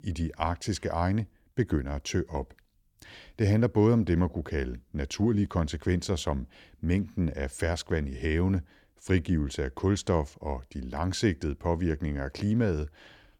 i de arktiske egne begynder at tø op. Det handler både om det, man kunne kalde naturlige konsekvenser, som mængden af ferskvand i havene, frigivelse af kulstof og de langsigtede påvirkninger af klimaet,